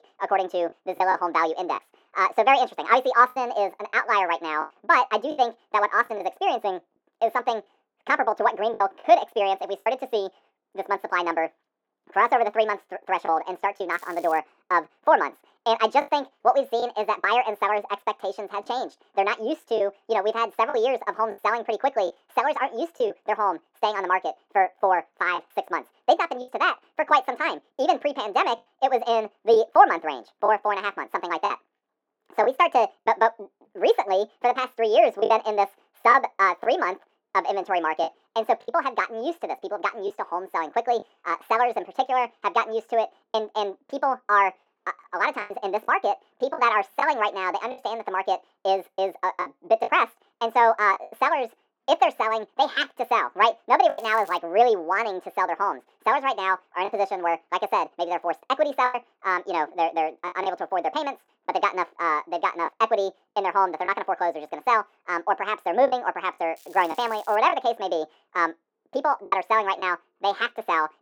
according to the Zillow Home Value Index. Uh, so, very interesting. Obviously, Austin is an outlier right now, but I do think that what Austin is experiencing is something comparable to what Greenville could experience if we started to see this month's supply number. Cross over the three months th- threshold and start to knock on the door of four months. And I just think what we've seen is that buyer and seller's expectations have changed. They're not used to, you know, we've had several years of homes selling pretty quickly. Sellers aren't used to their home staying on the market for four, five, six months. They've not been used to that for quite some time. Even pre pandemic, it was in. The four-month range, four, four and a half months, something like that. So we start to, but but recently, for the past three years, we've been in this sub uh, three-month of inventory market, and so people have gotten used to this. People have gotten used to home selling quickly. Uh, sellers, in particular, have gotten used to it, and and people are uh, a lot of times in this market. People that are selling right now, they understand that the market is is a, a bit depressed, and so uh, sellers, if they're selling, they have to sell, right? Nobody right now is like really wanting to sell their homes. Sellers right now are in a position where, like I said, maybe they're a forced equity seller. Um, you know, they're they're unable to afford their payments, but they've got enough. Uh, they've got enough equity in their home that they're not going to foreclose. They're just going to sell. Or perhaps they're moving, or perhaps they're growing their family, or whatever the case may be. Um, People that are selling right now, they have to sell